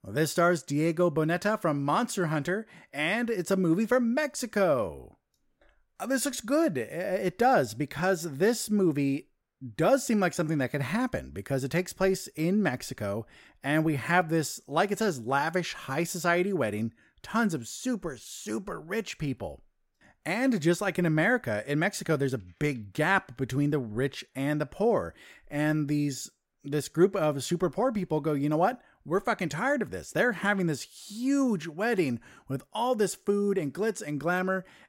This stars Diego Boneta from Monster Hunter, and it's a movie from Mexico. This looks good. It does, because this movie does seem like something that could happen because it takes place in mexico and we have this like it says lavish high society wedding tons of super super rich people and just like in america in mexico there's a big gap between the rich and the poor and these this group of super poor people go you know what we're fucking tired of this they're having this huge wedding with all this food and glitz and glamour